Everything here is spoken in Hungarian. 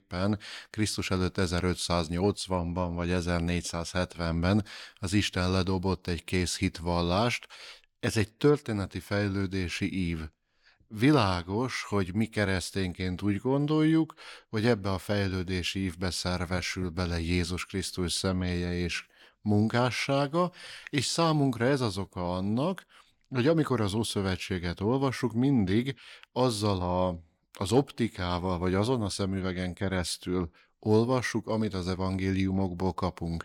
Krisztus előtt 1580-ban vagy 1470-ben az Isten ledobott egy kész hitvallást, ez egy történeti fejlődési ív világos, hogy mi keresztényként úgy gondoljuk, hogy ebbe a fejlődési ívbe szervesül bele Jézus Krisztus személye és munkássága, és számunkra ez az oka annak, hogy amikor az Ószövetséget olvasuk, mindig azzal a, az optikával, vagy azon a szemüvegen keresztül olvassuk, amit az evangéliumokból kapunk.